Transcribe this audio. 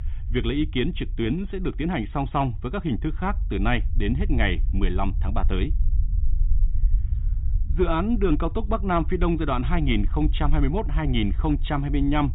Việc lấy ý kiến trực tuyến sẽ được tiến hành song song với các hình thức khác từ nay đến hết ngày 15 tháng 3 tới. Dự án đường cao tốc Bắc Nam phía Đông giai đoạn